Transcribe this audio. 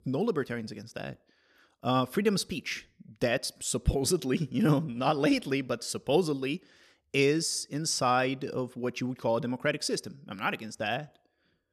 no libertarians against that. Uh, freedom of speech. That's supposedly, you know, not lately, but supposedly is inside of what you would call a democratic system. I'm not against that.